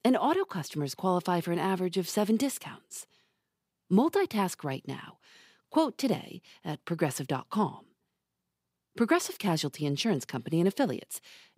and auto customers qualify for an average of seven discounts. Multitask right now. Quote today at progressive.com. Progressive Casualty Insurance Company and Affiliates.